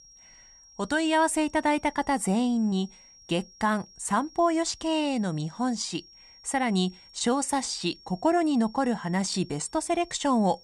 。お問い合わせいただいた方全員に、月刊散歩よし経営の見本誌、さらに、小冊子、心に残る話、ベストセレクションを